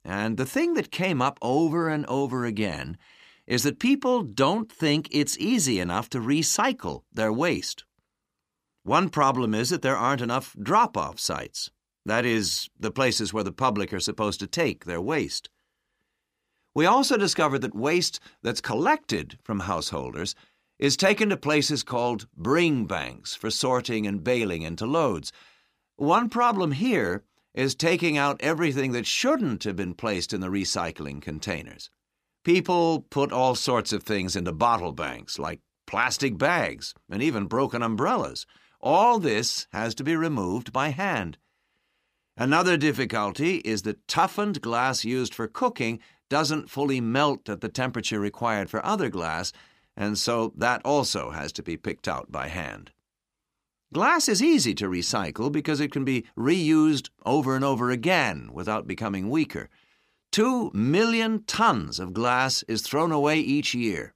And the thing that came up over and over again is that people don't think it's easy enough to recycle their waste. One problem is that there aren't enough drop off sites, that is, the places where the public are supposed to take their waste. We also discovered that waste that's collected from householders is taken to places called bring banks for sorting and baling into loads. One problem here is taking out everything that shouldn't have been placed in the recycling containers. People put all sorts of things into bottle banks, like plastic bags and even broken umbrellas. All this has to be removed by hand. Another difficulty is that toughened glass used for cooking doesn't fully melt at the temperature required for other glass, and so that also has to be picked out by hand. Glass is easy to recycle because it can be reused over and over again without becoming weaker. Two million tons of glass is thrown away each year.